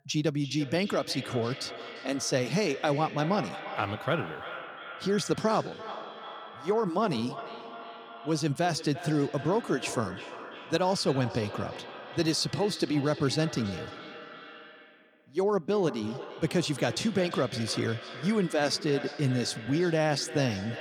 GWG bankruptcy court and say, Hey, I want my money. I'm a creditor. Here's the problem your money was invested through a brokerage firm that also went bankrupt, that is supposed to be representing you. Your ability, because you've got two bankruptcies here, you invested in this weird ass thing